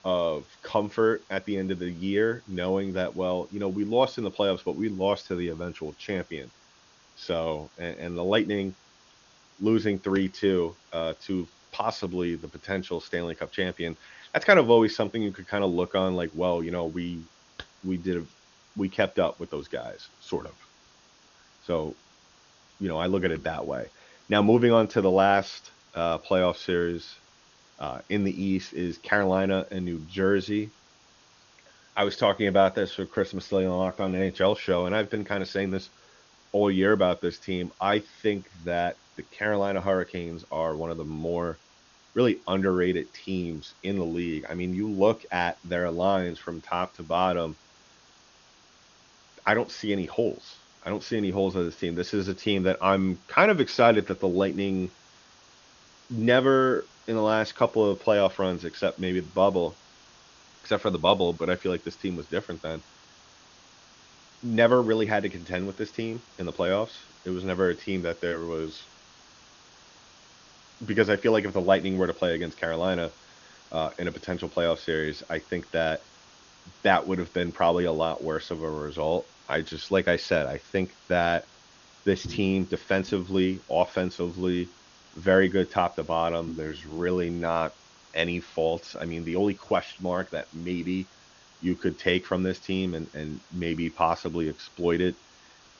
of comfort at the end of the year knowing that well you know we lost in the playoffs but we lost to the eventual champion so and, and the Lightning losing three two uh, to possibly the potential Stanley Cup champion that's kind of always something you could kind of look on like well you know we we did we kept up with those guys sort of so. You know, I look at it that way. Now, moving on to the last uh, playoff series uh, in the East is Carolina and New Jersey. I was talking about this for Christmas locked on the Lockdown NHL show, and I've been kind of saying this all year about this team. I think that the Carolina Hurricanes are one of the more really underrated teams in the league. I mean, you look at their lines from top to bottom; I don't see any holes. I don't see any holes in this team. This is a team that I'm kind of excited that the Lightning never in the last couple of playoff runs, except maybe the bubble, except for the bubble, but I feel like this team was different then. Never really had to contend with this team in the playoffs. It was never a team that there was, because I feel like if the Lightning were to play against Carolina uh, in a potential playoff series, I think that that would have been probably a lot worse of a result. I just, like I said, I think that this team defensively, offensively, very good top to bottom. There's really not any faults. I mean, the only question mark that maybe you could take from this team and, and maybe possibly exploit it